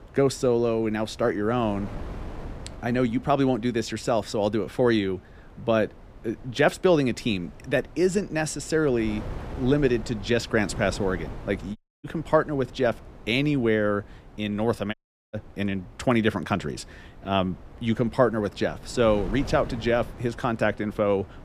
go solo, and now start your own. I know you probably won't do this yourself, so I'll do it for you, but. Jeff's building a team that isn't necessarily limited to just Grants Pass, Oregon. Like you can partner with Jeff anywhere in North America and in twenty different countries. Um, you can partner with Jeff. So reach out to Jeff. His contact info